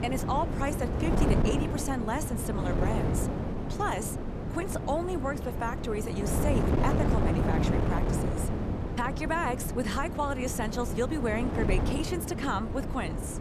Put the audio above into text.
And is all priced at fifty to eighty percent less than similar brands. Plus, Quince only works with factories that use safe and ethical manufacturing practices. Pack your bags with high-quality essentials you'll be wearing for vacations to come with Quince.